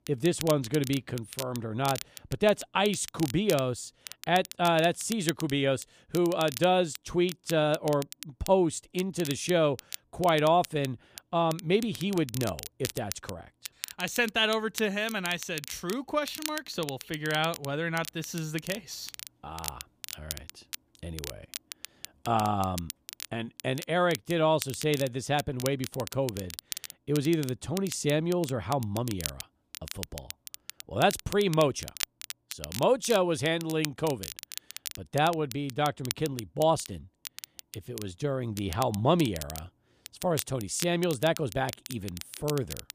if this one's going to be confirmed or not. But that's Ice Cubios. At uh, That's Caesar Cubillos, who uh, does tweet uh, or post into the show quite often. Um, maybe he would know if that's correct. I sent that over to him and I said, true question mark. So we'll figure out whether or not this is the case. Ah, all right. Anyway, um, and, and Eric did also say that this happened way before COVID. It was either the Tony Samuels or How Mummy era of football. Well, that's pre Mocha. So Mocha was handling COVID. But that would be Dr. McKinley Boston if it was during the how mummy era. As far as Tony Samuels, that goes back even further.